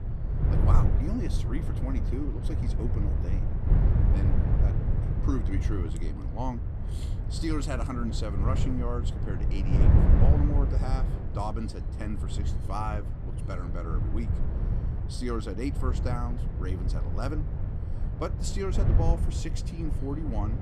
like, wow, he only has three for twenty-two. It looks like he's open all day, and that proved to be true as the game went along. Steelers had one hundred and seven rushing yards compared to eighty-eight for Baltimore at the half. Dobbins had ten for sixty-five. Looks better and better every week. Steelers had eight first downs. Ravens had eleven. But the Steelers had the ball for